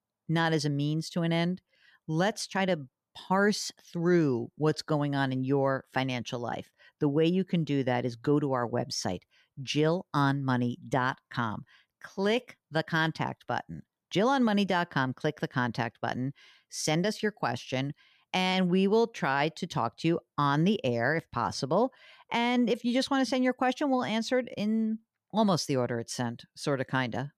not as a means to an end let's try to Parse through what's going on in your financial life. The way you can do that is go to our website, jillonmoney.com. Click the contact button, jillonmoney.com. Click the contact button, send us your question, and we will try to talk to you on the air if possible. And if you just want to send your question, we'll answer it in almost the order it's sent sort of kinda